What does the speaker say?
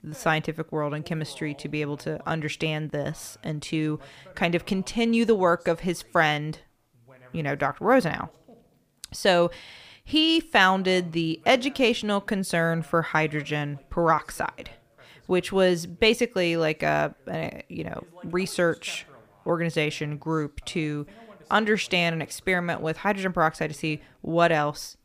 the scientific world and chemistry to be able to understand this and to kind of continue the work of his friend, you know, dr. rosenau. so he founded the educational concern for hydrogen peroxide. Which was basically like a, a you know, research organization group to understand and experiment with hydrogen peroxide to see what else